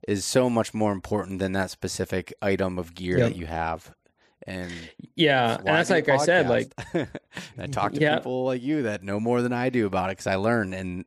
is so much more important than that specific item of gear yep. that you have and yeah and I that's like i said like i talk to yeah. people like you that know more than i do about it because i learn and